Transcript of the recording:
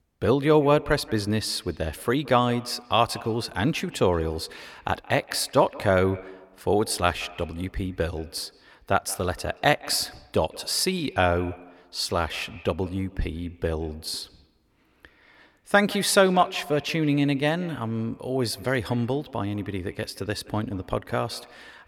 Build your WordPress business with their free guides, articles, and tutorials at x.co forward slash wpbuilds. That's the letter x. Dot co slash wp builds. Thank you so much for tuning in again. I'm always very humbled by anybody that gets to this point in the podcast.